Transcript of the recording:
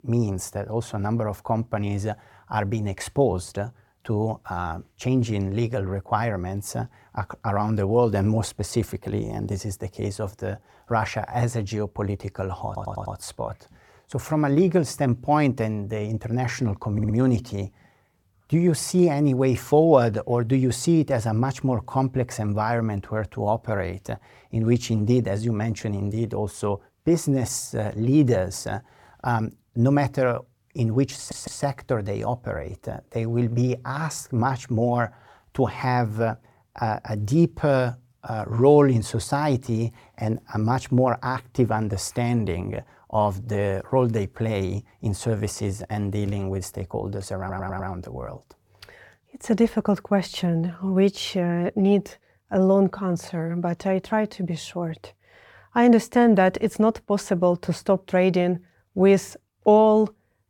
means that also a number of companies are being exposed to uh, changing legal requirements. Uh, around the world and more specifically and this is the case of the russia as a geopolitical hotspot so from a legal standpoint and in the international community do you see any way forward or do you see it as a much more complex environment where to operate in which indeed as you mentioned indeed also business leaders um, no matter in which sector they operate they will be asked much more to have uh, a deeper uh, role in society and a much more active understanding of the role they play in services and dealing with stakeholders around the world? It's a difficult question which uh, needs a long answer, but I try to be short. I understand that it's not possible to stop trading with all